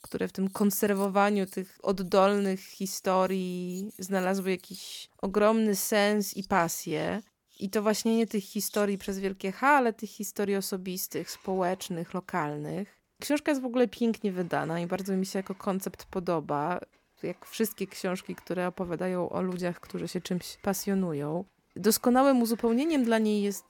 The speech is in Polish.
które w tym konserwowaniu tych oddolnych historii znalazły jakiś ogromny sens i pasję. I to, właśnie, nie tych historii przez wielkie ha, ale tych historii osobistych, społecznych, lokalnych. Książka jest w ogóle pięknie wydana i bardzo mi się jako koncept podoba, jak wszystkie książki, które opowiadają o ludziach, którzy się czymś pasjonują. Doskonałym uzupełnieniem dla niej jest